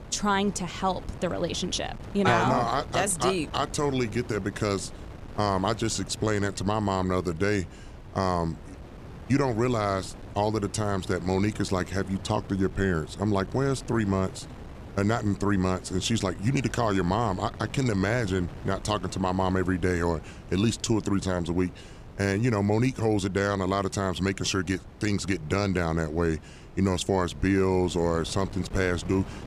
trying to help the relationship you know uh, no, I, that's I, deep I, I totally get that because um, I just explained that to my mom the other day um, you don't realize all of the times that Monique is like have you talked to your parents I'm like where's well, three months and not in three months and she's like you need to call your mom I, I can imagine not talking to my mom every day or at least two or three times a week and you know, Monique holds it down a lot of times, making sure get things get done down that way. You know, as far as bills or something's past due,